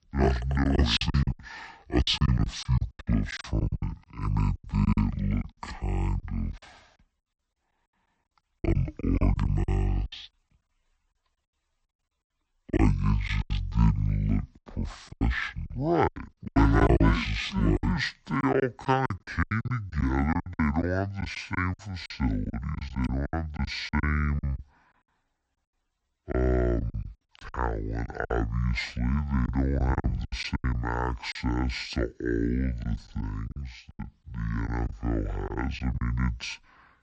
There's no I, I seen I've seen a few clips from it, and it did look kind of unorganized. Like, it just didn't look professional. Right. Well, and, and I they, was just they, like, just they all kind of came together. They don't have the same facilities. They don't have the same um, talent, obviously. They don't have yeah. the same access to all of the things that the NFL has. I mean, it's,